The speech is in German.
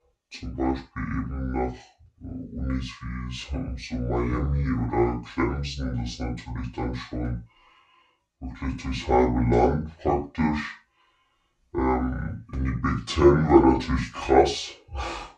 zum Beispiel eben nach Unis wie so Miami oder Clemson, das ist natürlich dann schon wirklich durchs halbe Land praktisch. In die Big Ten wäre natürlich krass.